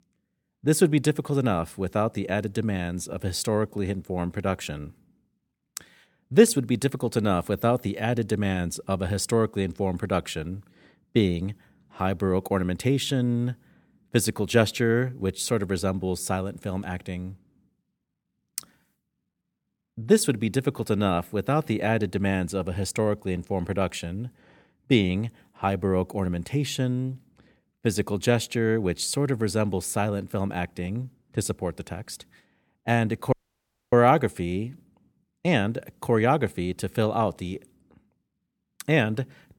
This would be difficult enough without the added demands of a historically informed production. This would be difficult enough without the added demands of a historically informed production, being high Baroque ornamentation, physical gesture, which sort of resembles silent film acting this would be difficult enough without the added demands of a historically informed production being high baroque ornamentation, physical gesture which sort of resembles silent film acting to support the text and choreography and choreography to fill out the and